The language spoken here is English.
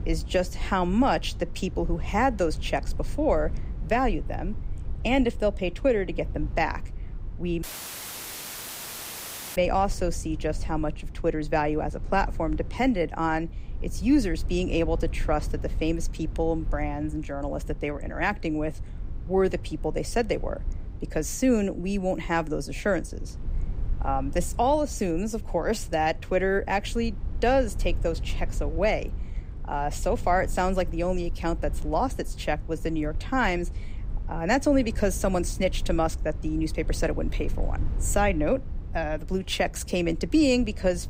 is just how much the people who had those checks before valued them and if they'll pay Twitter to get them back. We may also see just how much of Twitter's value as a platform depended on its users being able to trust that the famous people and brands and journalists that they were interacting with were the people they said they were because soon we won't have those assurances. Um, this all assumes, of course, that Twitter actually does take those checks away. Uh, so far, it sounds like the only account that's lost its check was the New York Times. Uh, and that's only because someone snitched to Musk that the newspaper said it wouldn't pay for one. Side note uh, the blue checks came into being because